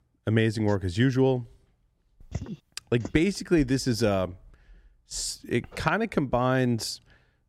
amazing work as usual. Like basically, this is a. It kind of combines